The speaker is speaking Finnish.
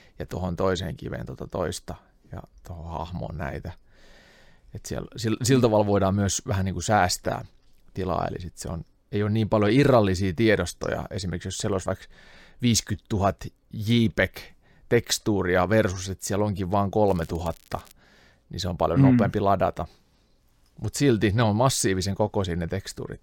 ja tuohon toiseen kiveen tuota toista, ja tuohon hahmoon näitä. Että siltä tavalla voidaan myös vähän niin kuin säästää tilaa, eli sitten ei ole niin paljon irrallisia tiedostoja. Esimerkiksi jos siellä olisi vaikka 50 000 JPEG-tekstuuria versus, että siellä onkin vain 3 niin se on paljon nopeampi mm. ladata. Mutta silti ne on massiivisen kokoisia ne